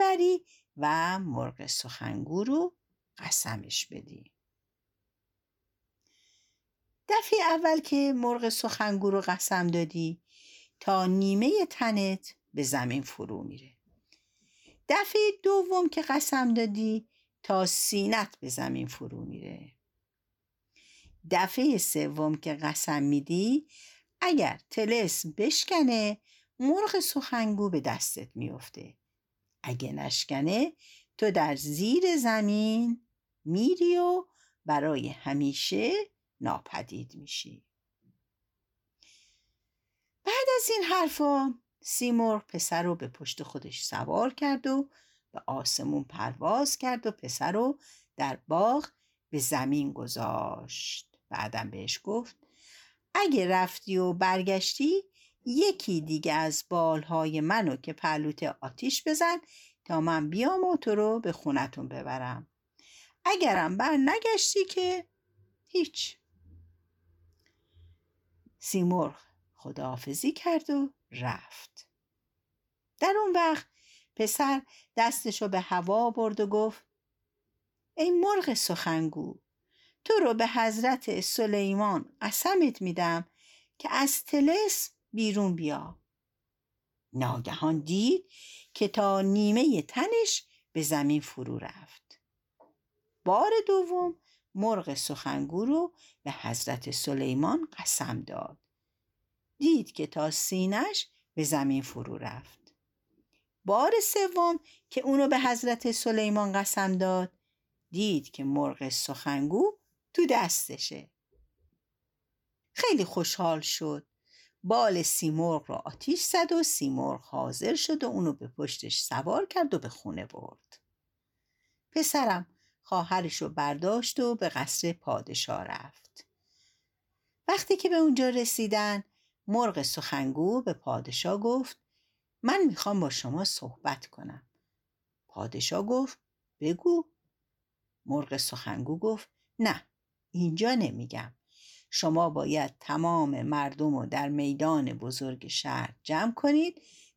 و مرغ سخنگو رو قسمش بدی دفعه اول که مرغ سخنگو رو قسم دادی تا نیمه تنت به زمین فرو میره. دفعه دوم که قسم دادی تا سینت به زمین فرو میره. دفعه سوم که قسم میدی اگر تلس بشکنه مرغ سخنگو به دستت میفته. اگه نشکنه تو در زیر زمین میری و برای همیشه ناپدید میشی. بعد از این حرفا سیمور پسر رو به پشت خودش سوار کرد و به آسمون پرواز کرد و پسر رو در باغ به زمین گذاشت بعدم بهش گفت اگه رفتی و برگشتی یکی دیگه از بالهای منو که پلوت آتیش بزن تا من بیام و تو رو به خونتون ببرم اگرم بر نگشتی که هیچ سیمرغ خداحافظی کرد و رفت در اون وقت پسر دستشو به هوا برد و گفت ای مرغ سخنگو تو رو به حضرت سلیمان قسمت میدم که از تلس بیرون بیا ناگهان دید که تا نیمه تنش به زمین فرو رفت بار دوم مرغ سخنگو رو به حضرت سلیمان قسم داد دید که تا سینش به زمین فرو رفت بار سوم که اونو به حضرت سلیمان قسم داد دید که مرغ سخنگو تو دستشه خیلی خوشحال شد بال سیمرغ را آتیش زد و سیمرغ حاضر شد و اونو به پشتش سوار کرد و به خونه برد پسرم خواهرش رو برداشت و به قصر پادشاه رفت وقتی که به اونجا رسیدن مرغ سخنگو به پادشاه گفت من میخوام با شما صحبت کنم پادشاه گفت بگو مرغ سخنگو گفت نه اینجا نمیگم شما باید تمام مردم رو در میدان بزرگ شهر جمع کنید